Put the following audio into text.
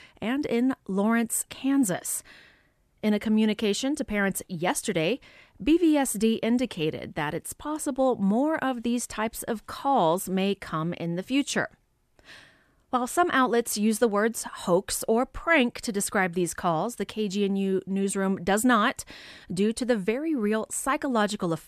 and in Lawrence, Kansas. In a communication to parents yesterday, BVSD indicated that it's possible more of these types of calls may come in the future. While some outlets use the words hoax or prank to describe these calls, the KGNU newsroom does not, due to the very real psychological